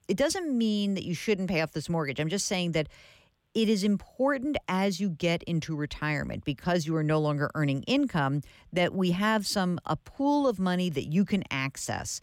it doesn't mean that you shouldn't pay off this mortgage. I'm just saying that it is important, as you get into retirement, because you are no longer earning income, that we have some a pool of money that you can access